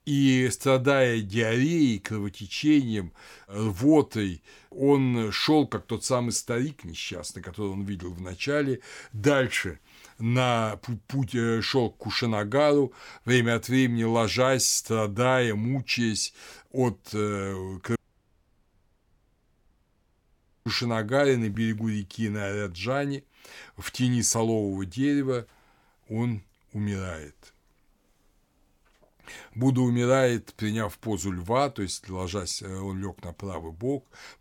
И страдая диареей, кровотечением, рвотой, он шел, как тот самый старик несчастный, который он видел в начале, дальше на путь шел к Кушанагару, время от времени ложась, страдая, мучаясь от кровотечения Кушанагаре, на берегу реки Нараджани, в тени солового дерева он умирает. Будда умирает, приняв позу льва, то есть ложась, он лег на правый бок,